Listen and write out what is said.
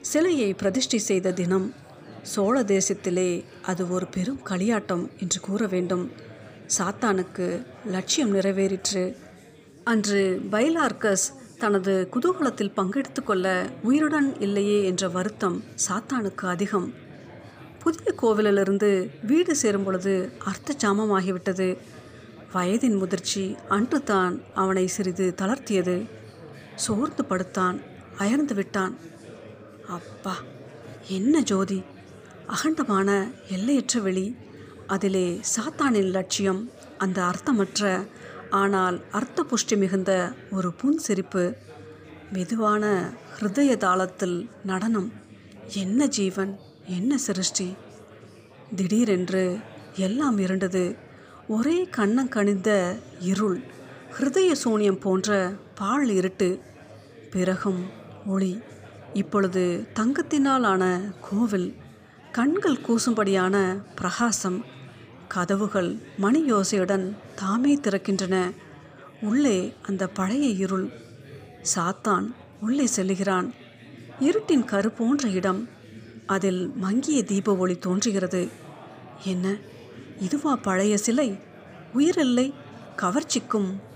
சிலையை பிரதிஷ்டை செய்த தினம் சோழ தேசத்திலே அது ஒரு பெரும் களியாட்டம் என்று கூற வேண்டும் சாத்தானுக்கு லட்சியம் நிறைவேறிற்று அன்று பைலார்க்கஸ் தனது குதூகலத்தில் பங்கெடுத்து கொள்ள உயிருடன் இல்லையே என்ற வருத்தம் சாத்தானுக்கு அதிகம் புதிய கோவிலிருந்து வீடு சேரும் பொழுது அர்த்த வயதின் முதிர்ச்சி அன்றுதான் அவனை சிறிது தளர்த்தியது சோர்ந்து படுத்தான் அயர்ந்து விட்டான் அப்பா என்ன ஜோதி அகண்டமான எல்லையற்ற வெளி அதிலே சாத்தானின் லட்சியம் அந்த அர்த்தமற்ற ஆனால் அர்த்த புஷ்டி மிகுந்த ஒரு புன்சிரிப்பு மெதுவான ஹிருதயதாளத்தில் நடனம் என்ன ஜீவன் என்ன சிருஷ்டி திடீரென்று எல்லாம் இருண்டது ஒரே கண்ணம் கணிந்த இருள் சூனியம் போன்ற பால் இருட்டு பிறகும் ஒளி இப்பொழுது தங்கத்தினாலான கோவில் கண்கள் கூசும்படியான பிரகாசம் கதவுகள் மணி யோசையுடன் தாமே திறக்கின்றன உள்ளே அந்த பழைய இருள் சாத்தான் உள்ளே செல்லுகிறான் இருட்டின் கரு போன்ற இடம் அதில் மங்கிய தீப ஒளி தோன்றுகிறது என்ன இதுவா பழைய சிலை உயிரில்லை கவர்ச்சிக்கும்